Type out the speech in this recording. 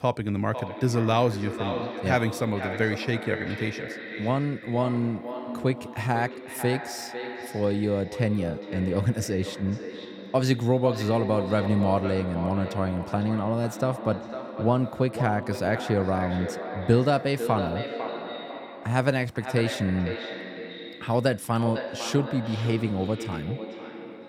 in the market disallows you from yeah. having some of the very shaky argumentations. One One quick hack fix. For your tenure in the organization. Obviously, Growbox is all about revenue modeling and monitoring and planning and all of that stuff. But one quick hack is actually around build up a funnel, have an expectation how that funnel should be behaving over time.